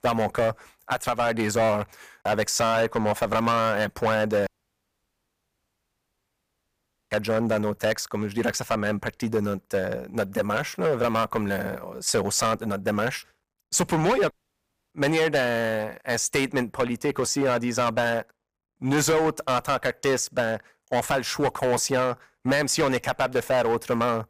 dans mon cas, à travers des arts, avec ça, comme on fait vraiment un point de John, dans nos textes comme je dirais que ça fait même partie de notre, euh, notre démarche là, vraiment comme le, c'est au centre de notre démarche so, pour moi il y a manière d'un un statement politique aussi en disant ben nous autres en tant qu'artistes ben on fait le choix conscient même si on est capable de faire autrement